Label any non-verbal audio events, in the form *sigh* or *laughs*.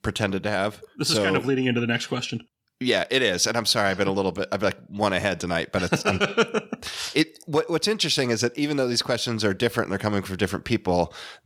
pretended to have. This so, is kind of leading into the next question. Yeah, it is. And I'm sorry, I've been a little bit, I've like one ahead tonight, but it's, *laughs* it, what, what's interesting is that even though these questions are different and they're coming from different people,